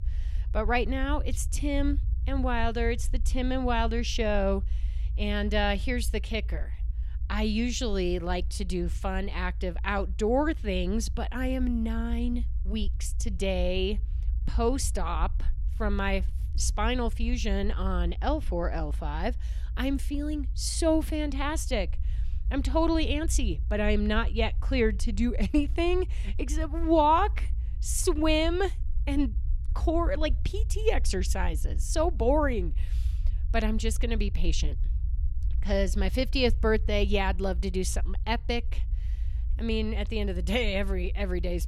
but right now it's tim and wilder it's the tim and wilder show and uh, here's the kicker i usually like to do fun active outdoor things but i am nine weeks today post-op from my f- spinal fusion on L4L5, I'm feeling so fantastic. I'm totally antsy, but I'm not yet cleared to do anything except walk, swim, and core like PT exercises. So boring. But I'm just gonna be patient because my 50th birthday, yeah, I'd love to do something epic. I mean, at the end of the day, every every day is